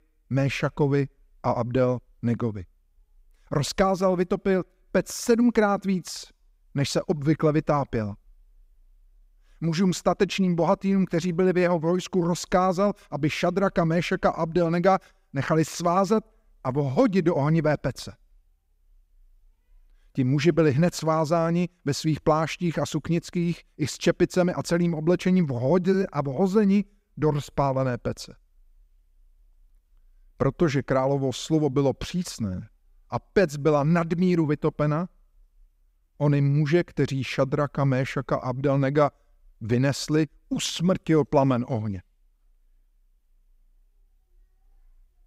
Méšakovi a Abdel Negovi. Rozkázal, vytopil pec sedmkrát víc, než se obvykle vytápěl. Mužům statečným, bohatým, kteří byli v jeho vojsku, rozkázal, aby Šadraka, Méšaka Abdel-Nega svázet a Abdel nechali svázat a ho hodit do ohnivé pece. Ti Muži byli hned svázáni ve svých pláštích a suknických, i s čepicemi a celým oblečením, vhodili a vhozeni do rozpálené pece. Protože královo slovo bylo přísné a pec byla nadmíru vytopena, oni muže, kteří Šadraka, Méšaka a Abdelnega vynesli, smrti plamen ohně.